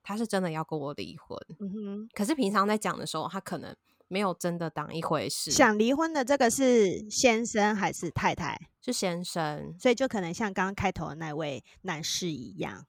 他是真的要跟我离婚。嗯哼。可是平常在讲的时候，他可能没有真的当一回事。想离婚的这个是先生还是太太？是先生，所以就可能像刚刚开头的那位男士一样